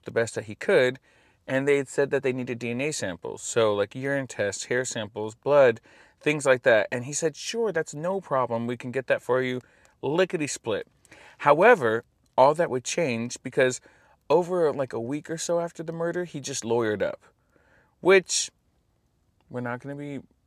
the best that he could. And they had said that they needed DNA samples, so like urine tests, hair samples, blood, things like that. And he said, Sure, that's no problem. We can get that for you. Lickety split however all that would change because over like a week or so after the murder he just lawyered up which we're not going to be